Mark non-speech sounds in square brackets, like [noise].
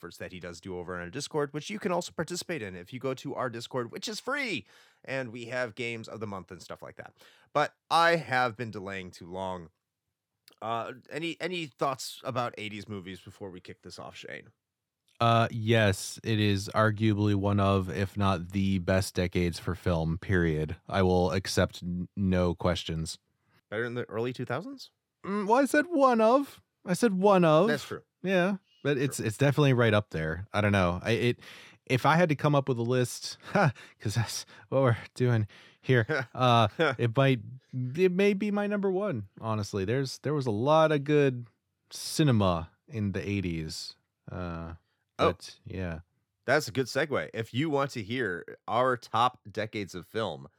that he does do over on discord, which you can also participate in if you go to our discord, which is free. and we have games of the month and stuff like that. but i have been delaying too long. Uh, any, any thoughts about 80s movies before we kick this off, shane? Uh, yes, it is arguably one of, if not the best decades for film period. i will accept n- no questions. better in the early 2000s well i said one of i said one of that's true yeah but true. it's it's definitely right up there i don't know i it if i had to come up with a list because that's what we're doing here uh [laughs] it might it may be my number one honestly there's there was a lot of good cinema in the 80s uh but, oh yeah that's a good segue if you want to hear our top decades of film